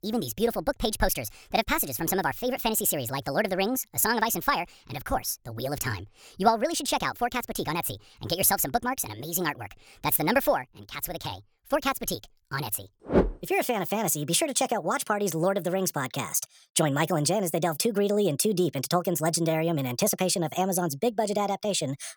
even these beautiful book page posters that have passages from some of our favorite fantasy series like The Lord of the Rings, A Song of Ice and Fire, and of course, The Wheel of Time. You all really should check out Four Cats Boutique on Etsy and get yourself some bookmarks and amazing artwork. That's the number 4 and Cats with a K. Four Cats Boutique on Etsy. If you're a fan of fantasy, be sure to check out Watch Party's Lord of the Rings podcast. Join Michael and Jen as they delve too greedily and too deep into Tolkien's legendarium in anticipation of Amazon's big budget adaptation